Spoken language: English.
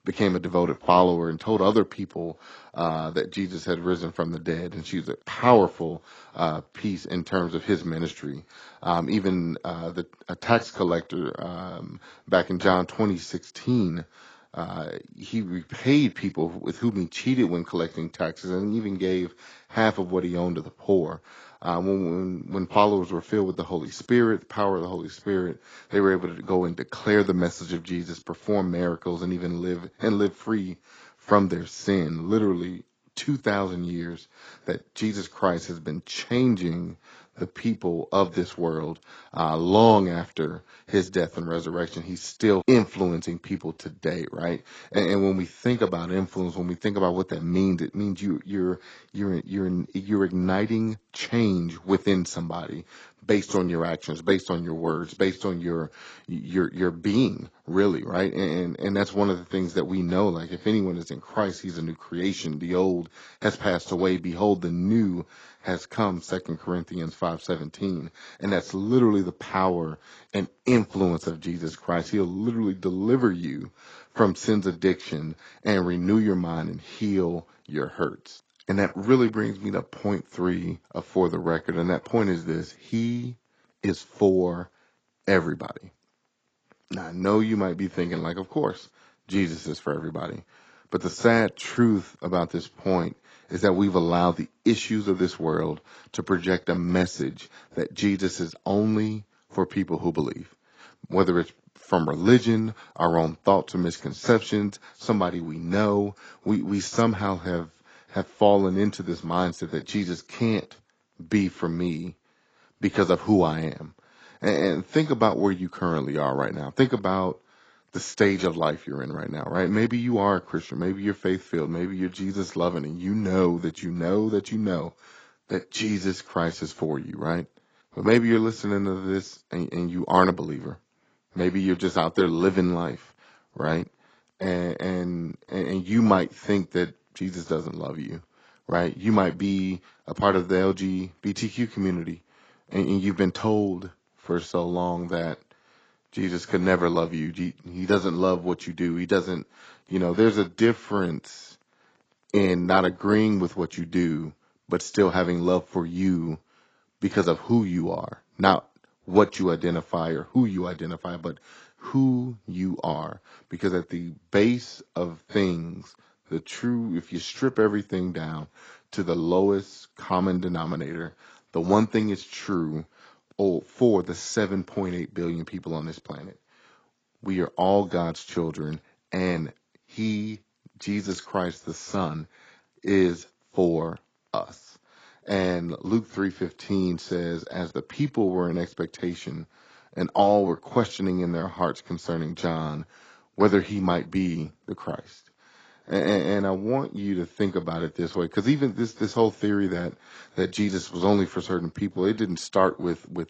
became a devoted follower and told other people uh, that jesus had risen from the dead and she was a powerful uh, piece in terms of his ministry um, even uh, the a tax collector um, back in john 2016 uh, he repaid people with whom he cheated when collecting taxes, and even gave half of what he owned to the poor. Uh, when when followers were filled with the Holy Spirit, the power of the Holy Spirit, they were able to go and declare the message of Jesus, perform miracles, and even live and live free from their sin. Literally, two thousand years that Jesus Christ has been changing. The people of this world, uh, long after his death and resurrection, he's still influencing people today, right? And, and when we think about influence, when we think about what that means, it means you you're you're you're in, you're igniting change within somebody based on your actions, based on your words, based on your your your being, really, right? And and that's one of the things that we know. Like if anyone is in Christ, he's a new creation. The old has passed away. Behold, the new has come. Second Corinthians five. 517. And that's literally the power and influence of Jesus Christ. He'll literally deliver you from sin's addiction and renew your mind and heal your hurts. And that really brings me to point three of for the record. And that point is this: He is for everybody. Now I know you might be thinking, like, of course, Jesus is for everybody. But the sad truth about this point is that we've allowed the issues of this world to project a message that Jesus is only for people who believe. Whether it's from religion, our own thoughts or misconceptions, somebody we know, we, we somehow have have fallen into this mindset that Jesus can't be for me because of who I am. And, and think about where you currently are right now. Think about the stage of life you're in right now, right? Maybe you are a Christian. Maybe you're faith filled. Maybe you're Jesus loving. And you know that you know that you know that Jesus Christ is for you, right? But maybe you're listening to this and, and you aren't a believer. Maybe you're just out there living life, right? And and and you might think that Jesus doesn't love you, right? You might be a part of the LGBTQ community and, and you've been told for so long that. Jesus could never love you. He, he doesn't love what you do. He doesn't, you know, there's a difference in not agreeing with what you do, but still having love for you because of who you are, not what you identify or who you identify, but who you are. Because at the base of things, the true, if you strip everything down to the lowest common denominator, the one thing is true. Oh, for the 7.8 billion people on this planet, we are all God's children and He, Jesus Christ the Son is for us. And Luke 3:15 says, as the people were in expectation and all were questioning in their hearts concerning John, whether he might be the Christ. And I want you to think about it this way, because even this this whole theory that, that Jesus was only for certain people, it didn't start with